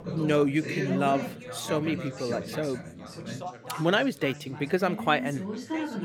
no know, you can love so many people like so when i was dating because i'm quite an